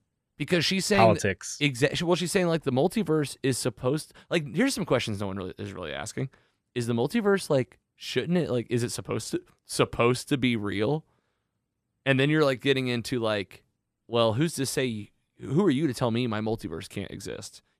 because she's saying politics that, exa- well she's saying, like the multiverse is supposed like here's some questions no one really, is really asking. Is the multiverse like shouldn't it? like is it supposed to supposed to be real? And then you're like getting into like, well, who's to say, who are you to tell me my multiverse can't exist?